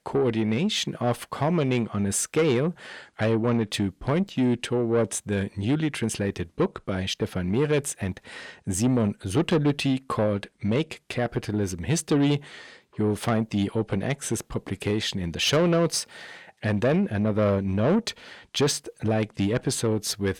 coordination of commoning on a scale, I wanted to point you towards the newly translated book by Stefan Mieretz and Simon Suterlütti called "Make Capitalism History." You'll find the open access publication in the show notes, and then another note. Just like the episodes